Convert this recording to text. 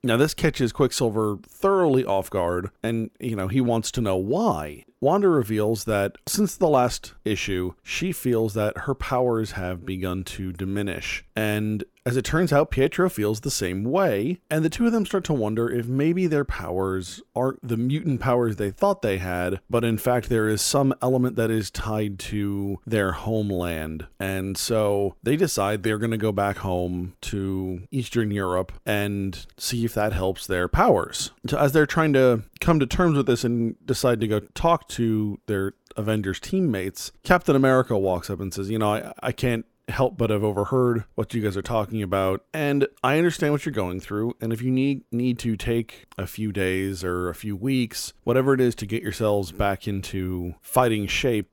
Now, this catches Quicksilver thoroughly off guard and, you know, he wants to know why. Wanda reveals that since the last issue, she feels that her powers have begun to diminish and as it turns out pietro feels the same way and the two of them start to wonder if maybe their powers aren't the mutant powers they thought they had but in fact there is some element that is tied to their homeland and so they decide they're going to go back home to eastern europe and see if that helps their powers so as they're trying to come to terms with this and decide to go talk to their avengers teammates captain america walks up and says you know i, I can't help but I've overheard what you guys are talking about and I understand what you're going through and if you need need to take a few days or a few weeks whatever it is to get yourselves back into fighting shape